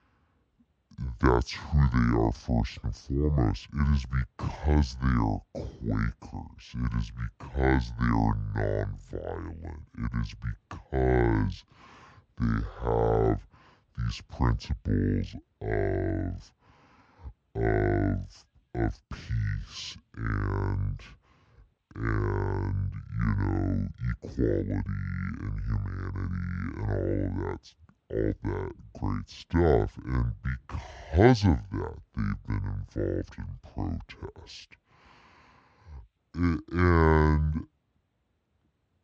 that’s who they are first and foremost. It is because they are Quakers. It is because they are nonviolent. It is because they have these principles of, of, of peace and, and you, know, equality and humanity and all of that, all that great stuff. And because of that, they’ve been involved in protest. And